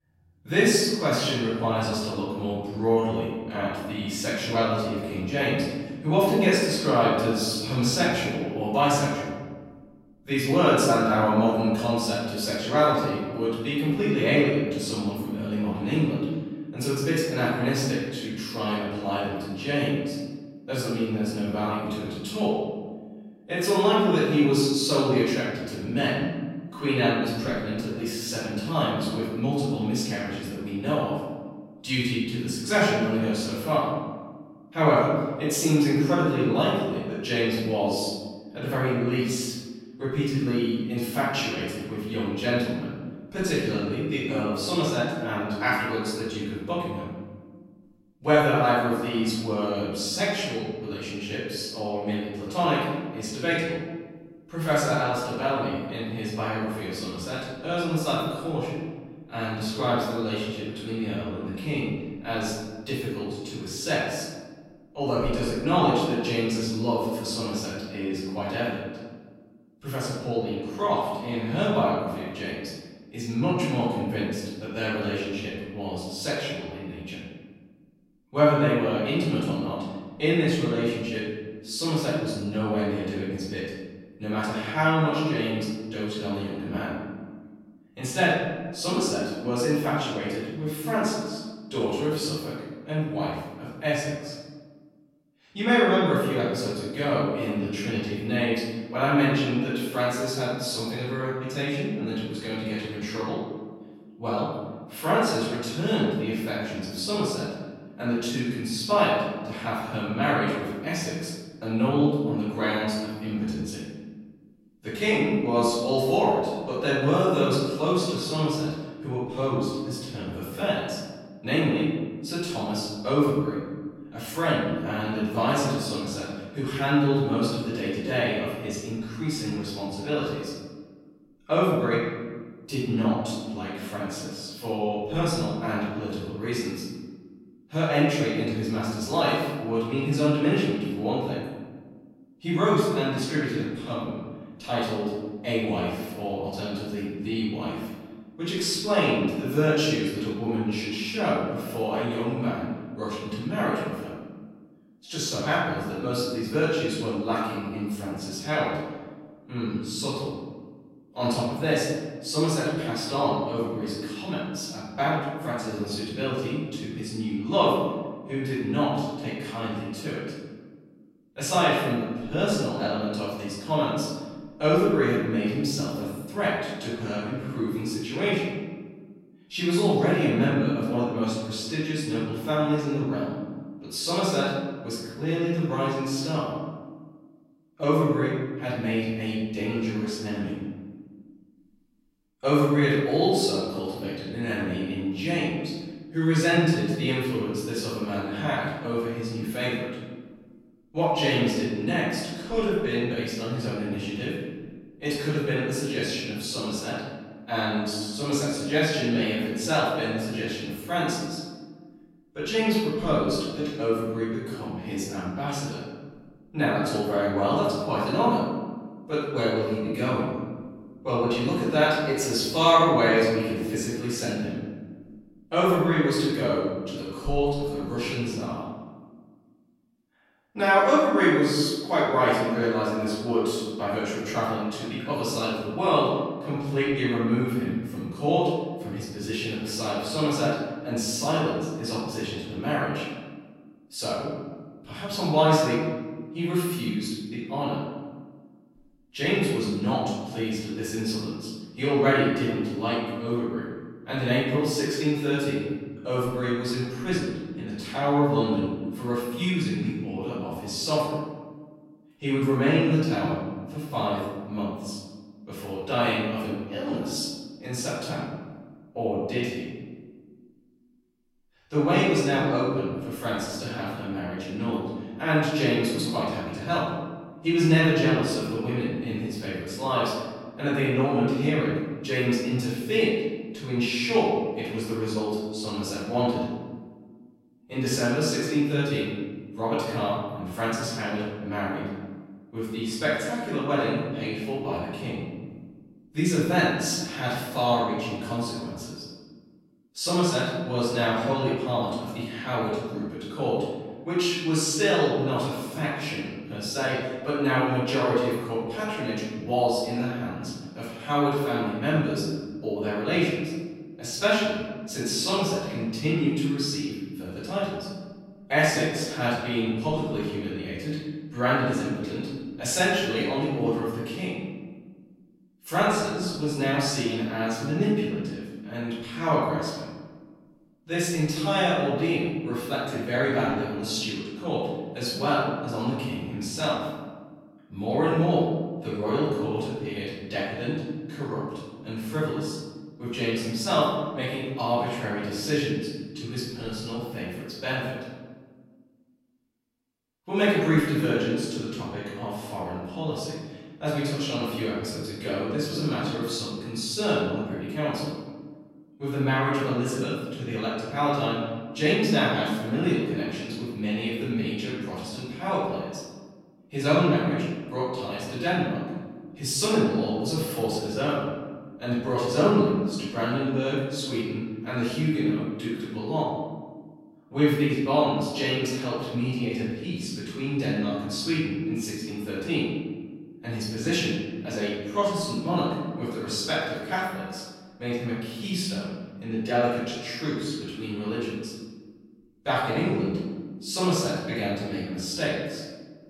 This question requires us to look more broadly at the sexuality of King James, who often gets described as homosexual or bisexual. These words and our modern concept of sexuality would be completely alien to someone from early modern England, and so it's a bit anachronistic to try and apply them to James. That doesn't mean there's no value to it at all. It's unlikely that he was solely attracted to men. Queen Anne was pregnant at least seven times with multiple miscarriages that we know of. Duty to the succession only goes so far. However, it seems incredibly likely that James was, at the very least, repeatedly infatuated with young gentlemen, particularly the Earl of Somerset and afterwards the Duke of Buckingham. Whether either of these were sexual relationships or merely platonic is debatable. Professor Alistair Bellany, in his biography of Somerset, errs on the side of caution and describes the relationship between the Earl and the King as difficult to assess, although he does acknowledge that James's love for Somerset is quite evident. Professor Pauline Croft, in her biography of James, is much more convinced that their relationship was sexual in nature. Whether they were intimate or not, in this relationship, Somerset was nowhere near doing his bit, no matter how much James doted on the younger man. Instead, Somerset was infatuated with Frances, daughter of Suffolk and wife of Essex. You may remember a few episodes ago in The Trinity of Knaves when I mentioned that Frances had something of a reputation and that it was going to get her in trouble. Well, Frances returned the affections of Somerset and the two conspired to have her marriage with essex annulled on the grounds of impotency the king was all for it but there were those close to somerset who opposed this turn of affairs namely sir thomas overbury a friend and adviser to somerset who handled most of the day to day of his increasing responsibilities overbury did not like francis for personal and political reasons her entry into his master's life would mean his own diminishment, for one thing. He wrote and distributed a poem, titled A Wife, or alternatively The Wife, which explained the virtues that a woman should show before a young man rushed into marriage with her. It just so happens that most of these virtues were lacking in Francis Howard. Hmm, subtle. On top of this, Somerset passed on Overbury's comments about France's unsuitability to his new love, who did not take kindly to it. Aside from the personal element of these comments, Overbury had made himself a threat to her improving situation. She was already a member of one of the most prestigious noble families in the realm, but Somerset was clearly the rising star. Overbury had made a dangerous enemy. Overbury had also cultivated an enemy in James, who resented the influence this other man had over his new favourite. What James did next could have been based on his own initiative, it could have been at the suggestion of Somerset, and Somerset's suggestion may have itself been the suggestion of Francis. But James proposed that Overbury become his ambassador. Now that's all very well, that's quite an honour. But where will he be going? Well, would you look at that? It's as far away as we can physically send him. Overbury was to go to the court of the Russian Tsar. Now, Overbury was quite right in realizing this would, by virtue of travelling to the other side of the world, completely remove him from court, from his position at the side of Somerset, and silence his opposition to the marriage. So, perhaps unwisely, he refused the honour. James was not pleased at this insolence. He already didn't like Overbury. And in April 1613, Overbury was imprisoned in the Tower of London for refusing the order of his sovereign. He would remain in the Tower for five months before dying of an illness in September. Or did he? The way was now open for Francis to have her marriage annulled, and James was quite happy to help. He was never jealous of the women in his favourites' lives, and at the annulment hearing, James interfered to ensure it was the result Somerset wanted. In December 1613, Robert Carr and Francis Howard married, with the spectacular wedding paid for by the King. These events had far reaching consequences. Somerset was now wholly part of the Howard group at court. Which was still not a faction per se, but now a majority of court patronage was in the hands of Howard family members or their relations, especially since Somerset continued to receive further titles. Essex had been publicly humiliated, branded as impotent, essentially on the order of the king. Francis was now seen as manipulative and power grasping. This entire ordeal reflected very badly on the Stuart court, as well as on the king himself. More and more, the royal court appeared decadent, corrupt, and frivolous, with James himself making arbitrary decisions to his personal favourite's benefit. We'll make a brief divergence to the topic of foreign policy. As we touched on a few episodes ago, this was a matter of some concern on the Privy Council. With the marriage of Elizabeth to the Elector Palatine, James now had familial connections with many of the major Protestant power players. His own marriage brought ties to Denmark. His son in law was a force of his own, and brought his own links to Brandenburg, Sweden, and the Huguenot Duc de Boulogne. With these bonds, James helped mediate a peace between Denmark and Sweden in 1613, and his position as a Protestant monarch with the respect of Catholics. Made him a keystone in the delicate truce between religions. Back in England, Somerset began to make mistakes.